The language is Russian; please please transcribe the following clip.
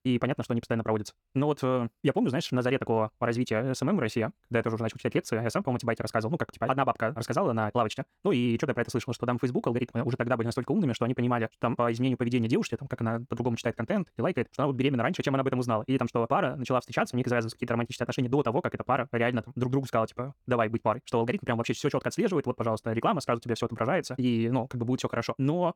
и понятно, что они постоянно проводятся. Но вот э, я помню: знаешь, на заре такого развития СММ в России, когда я тоже уже начал читать лекции, я сам по-моему эти байки рассказывал. Ну как типа, одна бабка рассказала на лавочке. Ну и что-то я про это слышала, что там в Facebook алгоритмы уже тогда были настолько умными, что они понимали что там по изменению поведения девушки, там как она по-другому читает контент и лайкает, что она вот беременна раньше, чем она об этом узнала, или там что пара начала встречаться, у них завязывались какие-то романтические отношения до того, как эта пара реально там друг другу сказала типа. Давай быть парой, что алгоритм прям вообще все четко отслеживает, вот, пожалуйста, реклама сразу тебе все отображается и, ну, как бы будет все хорошо. Но